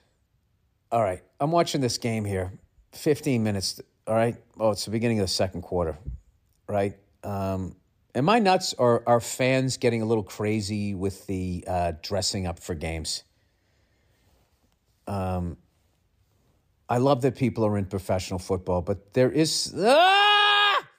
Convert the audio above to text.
All right. I'm watching this game here. 15 minutes. All right. Oh, it's the beginning of the second quarter. Right. Um, am I nuts or are fans getting a little crazy with the uh, dressing up for games. Um, I love that people are in professional football, but there is. Ah!